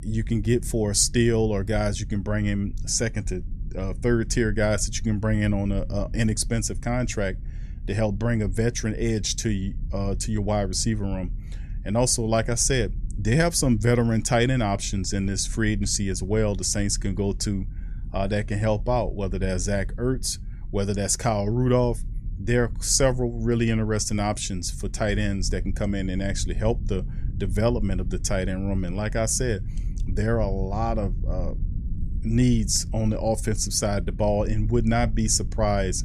you can get for a steal, or guys you can bring in second to uh, third tier guys that you can bring in on an a inexpensive contract to help bring a veteran edge to uh, to your wide receiver room. And also, like I said, they have some veteran tight end options in this free agency as well. The Saints can go to uh, that can help out, whether that's Zach Ertz, whether that's Kyle Rudolph. There are several really interesting options for tight ends that can come in and actually help the development of the tight end room. And like I said. There are a lot of uh, needs on the offensive side of the ball, and would not be surprised